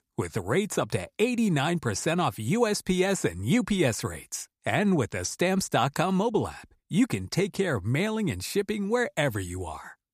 with rates up to 89% off USPS and UPS rates and with the Stamps.com mobile app. You can take care of mailing and shipping wherever you are.